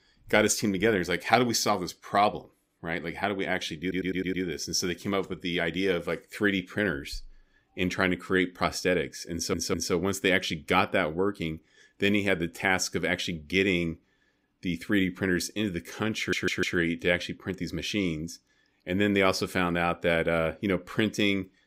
got his team together he's like how do we solve this problem Right, like, how do we actually do this? And so they came up with the idea of like three D printers, in trying to create prosthetics. And so once they actually got that working, then he had the task of actually getting the three D printers into the country to actually print these machines. And then they also found out that, uh, you know, printing